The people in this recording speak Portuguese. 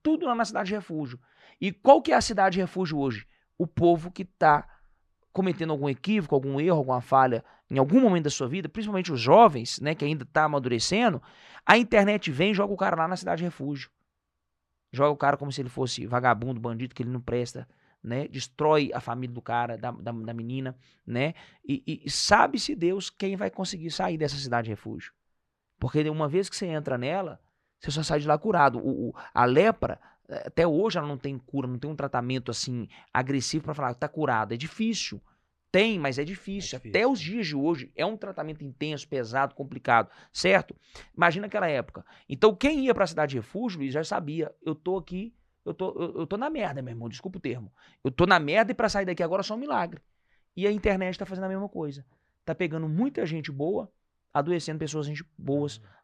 tudo lá na cidade de refúgio e qual que é a cidade de refúgio hoje o povo que está Cometendo algum equívoco, algum erro, alguma falha em algum momento da sua vida, principalmente os jovens, né? Que ainda tá amadurecendo, a internet vem e joga o cara lá na cidade de refúgio. Joga o cara como se ele fosse vagabundo, bandido, que ele não presta, né? Destrói a família do cara, da, da, da menina, né? E, e sabe-se Deus quem vai conseguir sair dessa cidade de refúgio. Porque uma vez que você entra nela, você só sai de lá curado. o, o A lepra. Até hoje ela não tem cura, não tem um tratamento assim, agressivo para falar que tá curado. É difícil. Tem, mas é difícil. é difícil. Até os dias de hoje é um tratamento intenso, pesado, complicado, certo? Imagina aquela época. Então, quem ia para a cidade de refúgio, já sabia. Eu tô aqui, eu tô, eu, eu tô na merda, meu irmão. Desculpa o termo. Eu tô na merda e pra sair daqui agora é só um milagre. E a internet está fazendo a mesma coisa. Tá pegando muita gente boa, adoecendo pessoas, de gente boas.